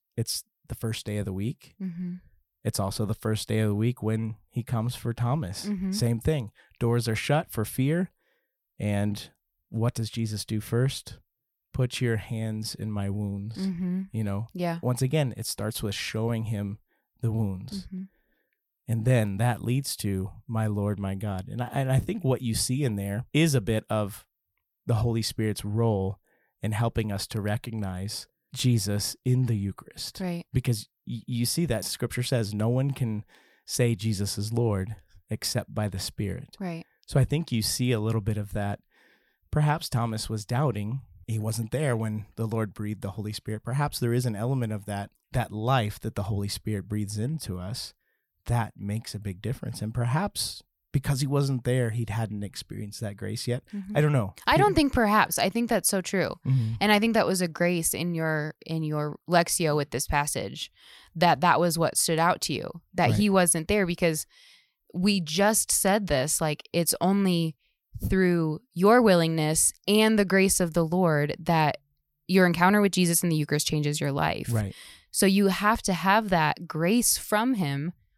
it's the first day of the week. Mm-hmm. It's also the first day of the week when he comes for Thomas. Mm-hmm. Same thing. Doors are shut for fear. And what does Jesus do first? Put your hands in my wounds. Mm-hmm. You know? Yeah. Once again, it starts with showing him the wounds. Mm-hmm. And then that leads to my Lord, my God. And I, and I think mm-hmm. what you see in there is a bit of the Holy Spirit's role and helping us to recognize Jesus in the Eucharist. Right. Because y- you see that scripture says no one can say Jesus is Lord except by the Spirit. Right. So I think you see a little bit of that. Perhaps Thomas was doubting. He wasn't there when the Lord breathed the Holy Spirit. Perhaps there is an element of that that life that the Holy Spirit breathes into us that makes a big difference and perhaps because he wasn't there he hadn't experienced that grace yet mm-hmm. i don't know i don't think perhaps i think that's so true mm-hmm. and i think that was a grace in your in your lexio with this passage that that was what stood out to you that right. he wasn't there because we just said this like it's only through your willingness and the grace of the lord that your encounter with jesus in the eucharist changes your life right so you have to have that grace from him